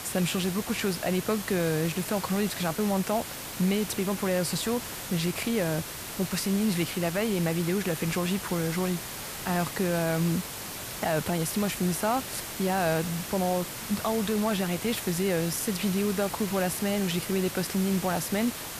ça, ça me changeait beaucoup de choses. À l'époque, je le fais encore aujourd'hui parce que j'ai un peu moins de temps. Mais typiquement pour les réseaux sociaux, j'écris euh, mon post je l'écris la veille et ma vidéo, je la fais le jour J pour le jour J. Alors que euh, euh, ben, il y a six mois, je faisais ça. Il y a euh, pendant un ou deux mois, j'ai arrêté. Je faisais euh, sept vidéos d'un coup pour la semaine, où j'écrivais des posts LinkedIn pour la semaine.